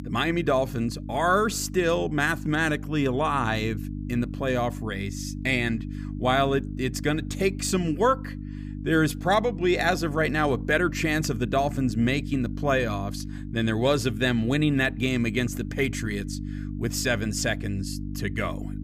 the Miami Dolphins are still mathematically alive. In the playoff race. And while it it's gonna take some work, there is probably, as of right now, a better chance of the Dolphins making the playoffs than there was of them winning that game against the Patriots with seven seconds to go.